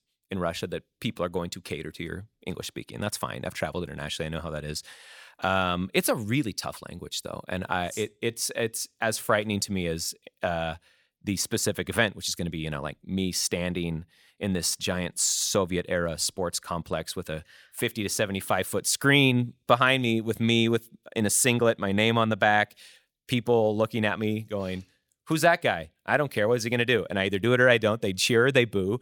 In Russia, that people are going to cater to your English speaking. That's fine. I've traveled internationally. I know how that is. Um, it's a really tough language, though. And I, it, it's it's as frightening to me as uh, the specific event, which is going to be, you know, like me standing in this giant Soviet era sports complex with a 50 to 75 foot screen behind me with me with in a singlet, my name on the back, people looking at me going, Who's that guy? I don't care. What is he going to do? And I either do it or I don't. They cheer. or They boo.